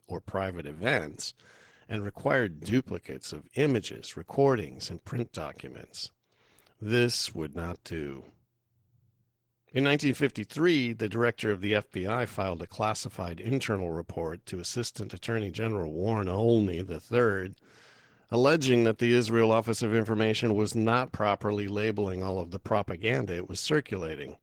or private events and required duplicates of images recordings and print documents this would not do in 1953, the director of the FBI filed a classified internal report to Assistant Attorney General Warren Olney III, alleging that the Israel Office of Information was not properly labeling all of the propaganda it was circulating.